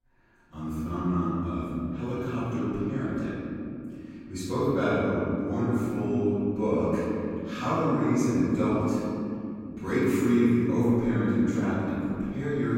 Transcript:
on the phenomenon of. Helicopter Parenting. We spoke about her wonderful book, How to Raise an Adult, Break Free of the Overparenting Trap, and Prepare Your